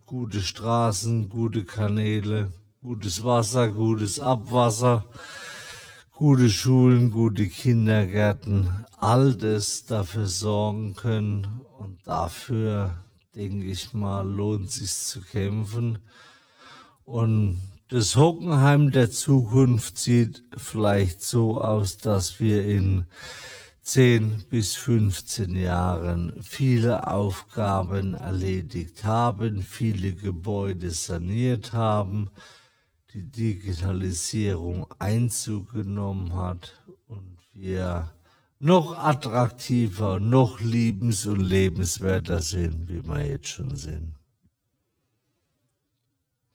gute Straßen, gute Kanäle, gutes Wasser, gute das Abwasser, gute Schulen, gute Kindergärten, all das dafür sorgen können und dafür, denke ich mal, lohnt es sich zu kämpfen und das Hockenheim der Zukunft sieht vielleicht so aus, dass wir in 10 bis 15 Jahren viele Aufgaben erledigt haben, viele Gebäude saniert haben, die Digitalisierung Einzug genommen hat und wir noch attraktiver, noch liebens- und lebenswerter sind, wie wir jetzt schon sind.